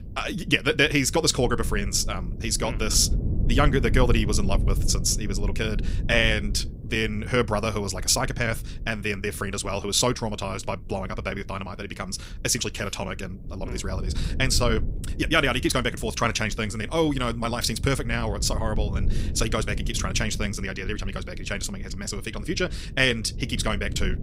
that, that he's got this core group of friends. Um, he's got mm. this, the younger the girl that he was in love with since he was a little kid, and then her brother who was like a psychopath. And then their friend as well, who is so traumatized by blowing up a baby with dynamite that he becomes essentially catatonic and a lot mm. of these realities. And so, yeah, yada yada, he keeps going back and forth, trying to change things. And then, oh, you know, my life seems perfect now, or it's so horrible. And so he goes back and keeps trying to change things. And the idea that every time he goes back and he changes something, it has a massive effect on the future. And he keeps going back to